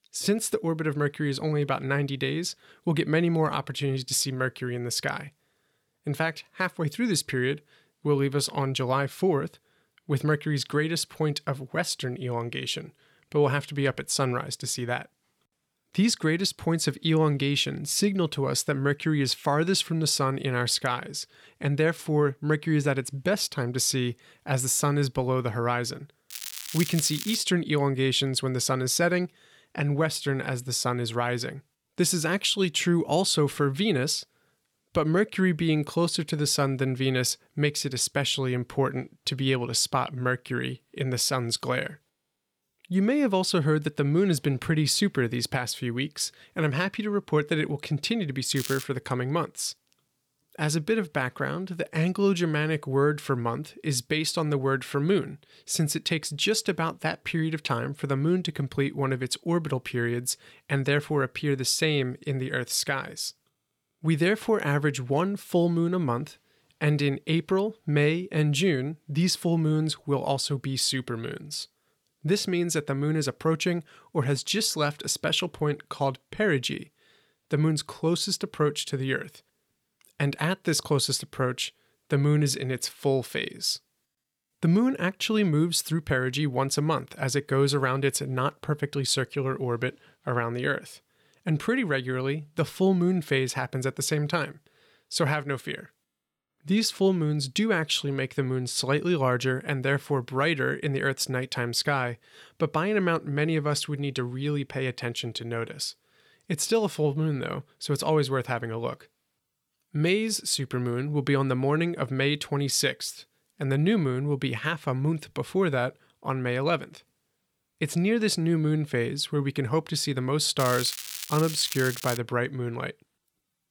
since the orbit of mercury is only about 90 days we'll get many more opportunities to see mercury in the sky in fact halfway through this period we'll leave us on july 4th with mercury's greatest point of western elongation but we'll have to be up at sunrise to see that. these greatest points of elongation signal to us that mercury is farthest from the sun in our skies and therefore mercury is at its best time to see as the sun is below the horizon we can see eastern elongations when the sun is setting. And western as the sun is rising. This is actually true also for Venus, but Mercury being closer to the sun than Venus makes it especially important to be able to spot Mercury in the sun's glare. You may have also heard that the moon has been pretty super these past few weeks, and I'm happy to report that it will continue to be super for the coming months. As a bit of background, the Anglo Germanic word for month is based on the word for moon, since it takes just about that period of time for the moon to complete one of its orbital periods and therefore appear the same in the Earth's skies. We therefore average one full moon a month, and in April, May, and June, these full moons will also be supermoons. This means that the moon is approaching or has just left a special point called perigee, the moon's closest approach to the Earth. And at this closest approach, the moon is in its full phase. The moon actually moves through perigee once a month as it goes around its not perfectly circular orbit around the Earth. And pretty regularly, the full moon phase happens at the same time. So have no fear. These full moons do actually make the moon slightly larger and therefore brighter in the Earth's nighttime sky, but by an amount many of us would need to really pay attention to notice. It's still a full moon, though, so it's always worth having a look. May's supermoon will be on the morning of May 26th, and the new moon will be half a month before that on May 11th. It's near this new moon phase where we can hope to see the most stars, unobscured by the bright moonlight.